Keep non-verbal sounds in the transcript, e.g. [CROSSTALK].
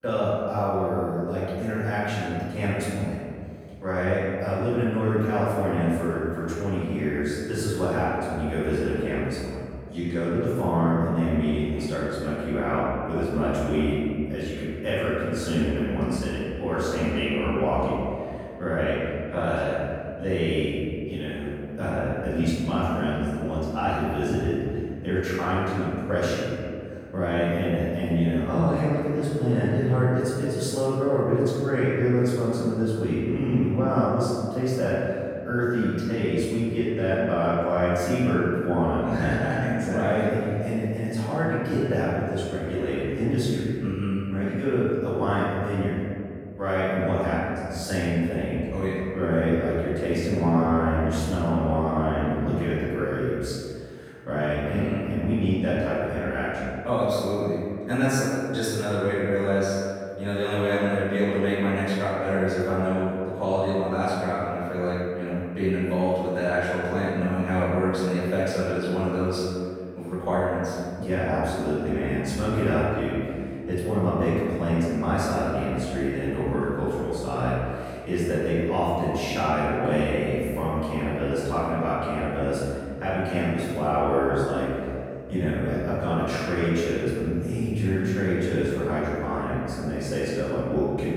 up our like interaction with the cannabis plant. Right. Uh, living in Northern California for, for 20 years, this is what happens when you go visit a cannabis farm. You go to the farm and they immediately start to smoke you out with as much weed as you could ever consume in one sitting or standing or walking. Right. Uh, they, you know, uh, at least my friends, the ones I have visited, they're trying to impress you. Right and and you know oh hey look at this plant it's hard it's it's a slow grower but it's great here let's smoke some of this weed mmm wow let's taste that earthy taste we get that by applying seabird guano [LAUGHS] exactly right and you and and it's hard to get that with this regulated industry mm-hmm. right you go to a, a wine a vineyard right and what happens same thing oh yeah right like you're tasting wine you're smelling wine you're looking at the grapes right mm-hmm. and and we need that type of interaction oh absolutely and that's just another way to realize you know the only way I'm going to be able to make my next crop better is if I know the quality of my last crop and I feel like you know being involved with that actual plant and knowing how it works and the effects of it is one of those requirements yeah absolutely man smoke it up dude it's one of my big complaints in my side of the industry the indoor horticultural side is that they've often shied away from cannabis talking about cannabis Having cannabis flowers, like, you know, I've gone to trade shows, the major trade shows for hydroponics, and they say stuff like, we'll kick